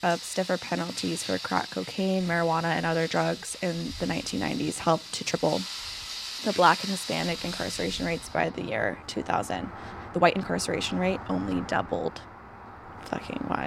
of stiffer penalties for crack cocaine, marijuana, and other drugs in the 1990s helped to triple the Black and Hispanic incarceration rates by the year 2000. The white incarceration rate only doubled. Fucking